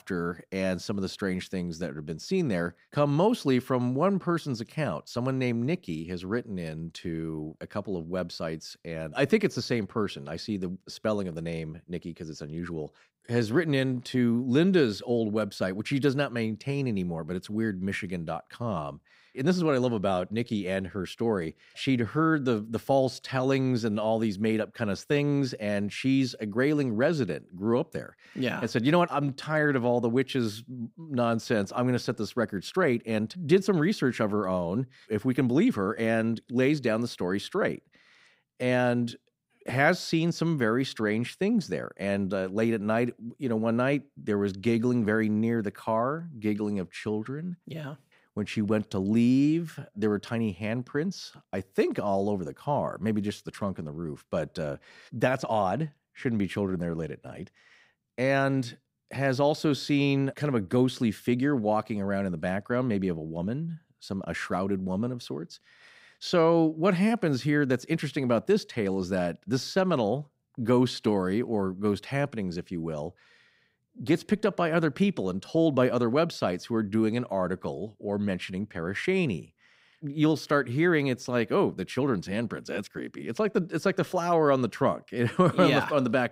and some of the strange things that have been seen there come mostly from one person's account. Someone named Nikki has written in to a couple of websites and I think it's the same person. I see the spelling of the name Nikki because it's unusual. Has written into Linda's old website, which she does not maintain anymore, but it's weirdmichigan.com. And this is what I love about Nikki and her story. She'd heard the the false tellings and all these made up kind of things, and she's a Grayling resident, grew up there. Yeah, and said, you know what? I'm tired of all the witches nonsense. I'm going to set this record straight, and did some research of her own, if we can believe her, and lays down the story straight. And has seen some very strange things there. And uh, late at night, you know, one night there was giggling very near the car, giggling of children. Yeah when she went to leave there were tiny handprints i think all over the car maybe just the trunk and the roof but uh, that's odd shouldn't be children there late at night and has also seen kind of a ghostly figure walking around in the background maybe of a woman some a shrouded woman of sorts so what happens here that's interesting about this tale is that this seminal ghost story or ghost happenings if you will gets picked up by other people and told by other websites who are doing an article or mentioning parishani you'll start hearing it's like oh the children's handprints that's creepy it's like the it's like the flower on the trunk you know, yeah. on, the, on the back